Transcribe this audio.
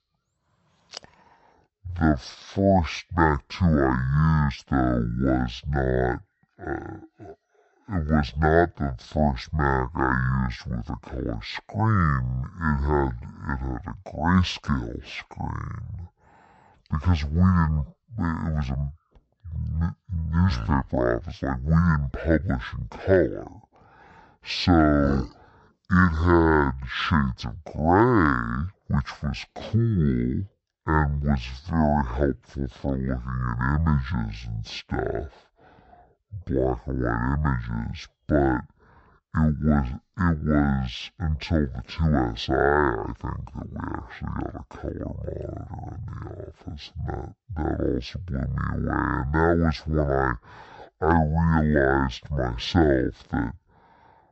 the first Mac 2 I used, though, was not. Uh, it was not the first mac i used with a color screen it had it had a grayscale screen because we didn't it was a newspaper mm. office like we didn't publish in color so right. it had shades of gray which was cool and was very helpful for looking at images and stuff black and white images but it was it was until the 2si i think that we actually got a color monitor in the office and that that also blew me away and that was when i i realized myself that